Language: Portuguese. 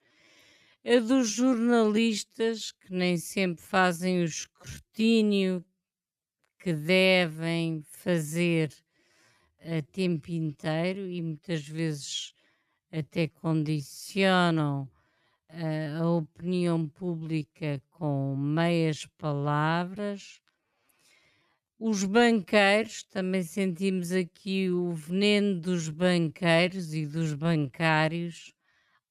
A dos jornalistas, que nem sempre fazem o escrutínio que devem fazer a tempo inteiro e muitas vezes até condicionam a opinião pública com meias palavras. Os banqueiros, também sentimos aqui o veneno dos banqueiros e dos bancários,